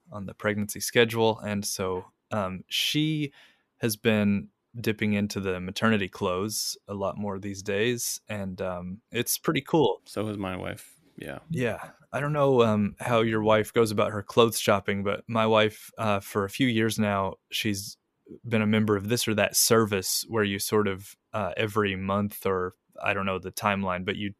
on the pregnancy schedule, and so um, she has been dipping into the maternity clothes a lot more these days, and um, it's pretty cool. So is my wife. Yeah. Yeah. I don't know um, how your wife goes about her clothes shopping, but my wife, uh, for a few years now, she's been a member of this or that service where you sort of uh, every month or i don't know the timeline but you